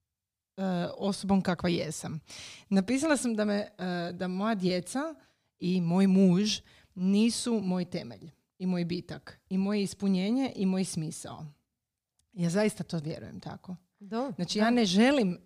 osobom kakva jesam napisala sam da, me, da moja djeca i moj muž nisu moj temelj i moj bitak i moje ispunjenje i moj smisao ja zaista to vjerujem tako Do. znači ja ne želim